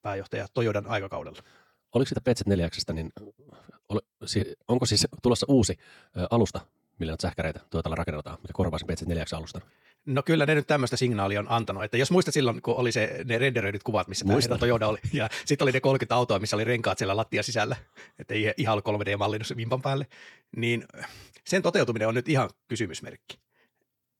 pääjohtajan Toyodan aikakaudella. Oliko sitä pc 4 niin onko siis tulossa uusi alusta, millä sähkäreitä Toyotalla rakennetaan, mikä korvaa sen pc 4 alustan No kyllä ne nyt tämmöistä signaalia on antanut, että jos muistat silloin, kun oli se ne renderöidyt kuvat, missä tämä Toyota oli, ja sitten oli ne 30 autoa, missä oli renkaat siellä lattia sisällä, että ihan 3 d mallinnus vimpan päälle, niin sen toteutuminen on nyt ihan kysymysmerkki,